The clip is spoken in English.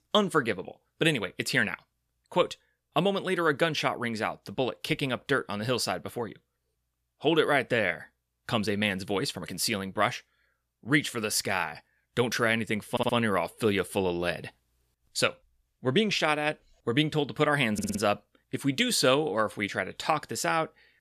unforgivable but anyway it's here now quote a moment later a gunshot rings out the bullet kicking up dirt on the hillside before you hold it right there comes a man's voice from a concealing brush reach for the sky don't try anything funny or i'll fill you full of lead so we're being shot at we're being told to put our hands up if we do so or if we try to talk this out